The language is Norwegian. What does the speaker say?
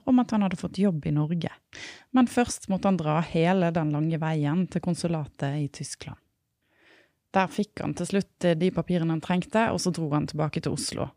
om at han hadde fått jobb i Norge, men først måtte han dra hele den lange veien til konsulatet i Tyskland. Der fikk han til slutt de papirene han trengte, og så dro han tilbake til Oslo.